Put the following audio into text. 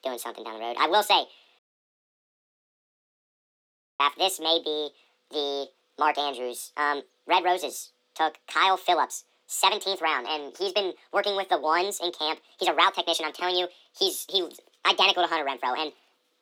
doing something down the road. I will say, draft. This may be, the, Mark Andrews. Um, Red Roses took Kyle Phillips seventeenth round, and he's been working with the ones in camp. He's a route technician. I'm telling you, he's he's identical to Hunter Renfro and.